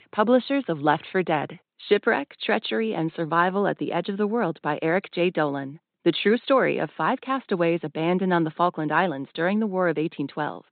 publishers of Left for Dead: Shipwreck, Treachery and Survival at the Edge of the World by Eric J Dolan. The true story of five castaways abandoned on the Falkland Islands during the war of 1812.